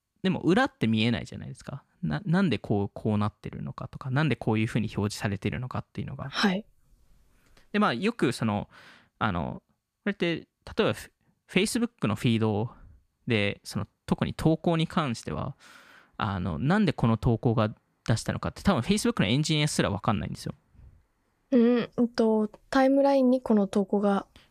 でも裏って見えなないじゃ何で,すかななんでこ,うこうなってるのかとか何でこういうふうに表示されてるのかっていうのがはいでまあよくそのあのこれって例えばフェイスブックのフィードでその特に投稿に関してはあのなんでこの投稿が出したのかって多分フェイスブックのエンジニアすら分かんないんですよ、うん、うんとタイムラインにこの投稿が